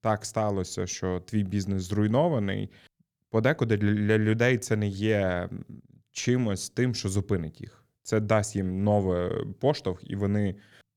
так сталося, що твій бізнес зруйнований, подекуди для людей це не є чимось тим, що зупинить їх. Це дасть їм нове поштовх і вони.